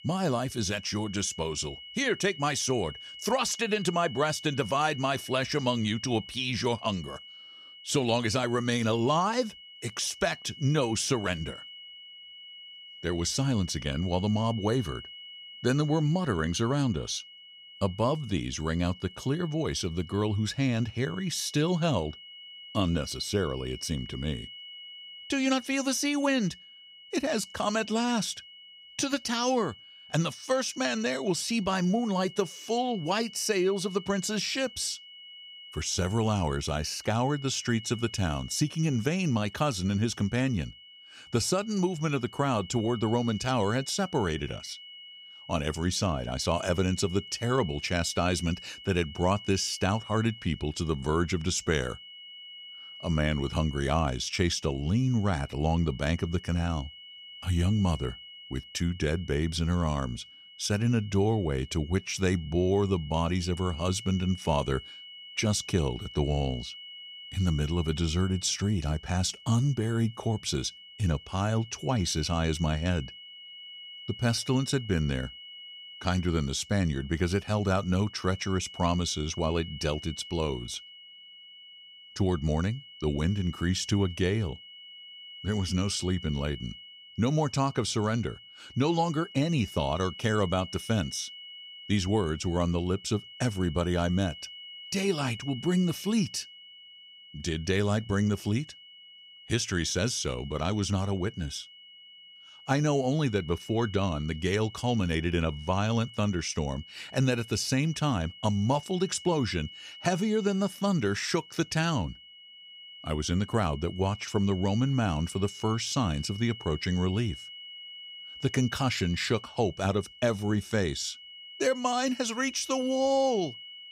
My life is at your disposal. Here, take my sword, thrust it into my breast, and divide my flesh among you to appease your hunger. So long as I remain alive, expect no surrender. There was silence again while the mob wavered. Then there were mutterings around us. Above these rang out the clear voice of the girl whose hand Harry still held, unnecessarily, it seemed to me. Do you not feel the sea wind? It has come at last. To the tower, and the first man there will see by moonlight the full white sails of the prince's ships. For several hours I scoured the streets of the town, seeking in vain my cousin and his companion. The sudden movement of the crowd toward the Roman tower had separated us. On every side, I saw evidence of the terrible chastisement that had brought this stout hearted people to the verge of despair. A man with hungry eyes chased a lean rat along the bank of the canal. A young mother, with two dead babes in her arms, sat in a doorway to which they bore the bodies of her husband and father, just killed at the walls. In the middle of a deserted street, I passed unburied corpses. In a pile twice as high as my head. The pestilence had been there, kinder than the Spaniard because it held out no treacherous promises while it dealt its blows. Toward morning, the wind increased to a gale. There was no sleep in Leyden, no more talk of surrender, no longer any thought or care about defense. These words were on the lips of everybody I met Daylight will bring the fleet! Did daylight bring the fleet? History says so, but I was not a witness. I know only that before dawn the gale culminated in a violent thunderstorm, and that at the same time a muffled explosion, heavier than the thunder, shook the town. I was in the crowd that watched from the Roman mound for the first signs of the approaching relief. The concussion shook hope out of every face. Their mine has reached the wall!